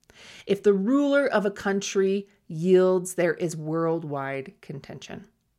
If the ruler of a country yields, there is worldwide contention.